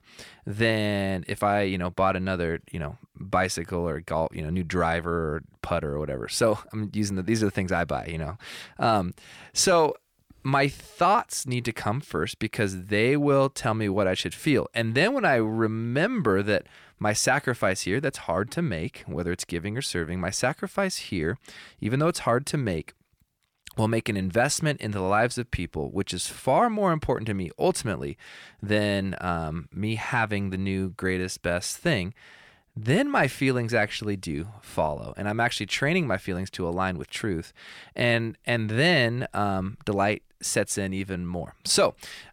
than if I, you know, bought another, you know, bicycle or golf, you know, new driver or putter or whatever. So I'm using the, These are the things I buy, you know. Um, so. My thoughts need to come first because they will tell me what I should feel. And then when I remember that my sacrifice here, that's hard to make, whether it's giving or serving, my sacrifice here, even though it's hard to make, will make an investment in the lives of people, which is far more important to me ultimately than um, me having the new greatest, best thing. Then my feelings actually do follow. And I'm actually training my feelings to align with truth. And, and then um, delight sets in even more. So,